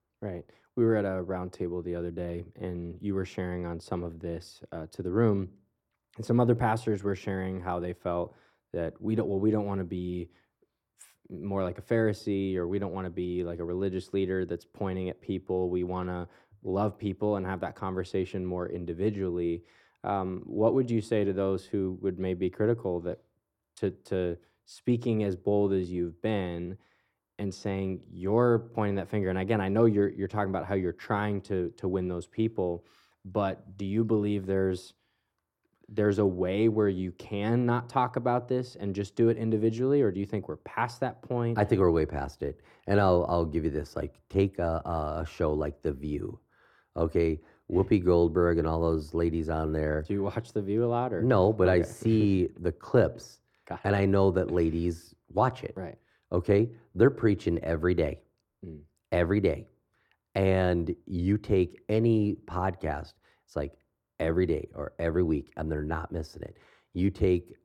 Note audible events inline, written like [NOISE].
Right. We were at a round table the other day, and you were sharing on some of this uh, to the room. And some other pastors were sharing how they felt that we don't well we don't want to be f- more like a Pharisee or we don't want to be like a religious leader that's pointing at people. We want to love people and have that conversation more individually. Um, what would you say to those who would maybe be critical that to to speaking as bold as you've been and saying you're pointing that finger? And again, I know you're you're talking about how you're trying to to win those people, but do you believe there's there's a way where you can not talk about this and just do it individually or do you think we're past that point? I think we're way past it. And I'll I'll give you this like take a a show like The View. Okay? Whoopi Goldberg and all those ladies on there. Do you watch The View a lot or? No, but okay. I see the clips. [LAUGHS] and I know that ladies watch it. Right. Okay? They're preaching every day. Mm. Every day. And you take any podcast, it's like Every day or every week, and they're not missing it. You take